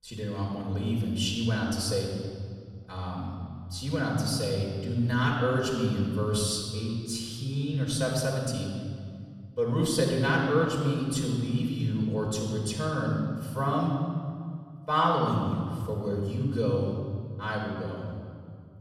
she didn't want, want to leave, and she went on to say. Um, so he went on to say, Do not urge me in verse 18 or 17. But Ruth said, Do not urge me to leave you or to return from following you. For where you go, I will go.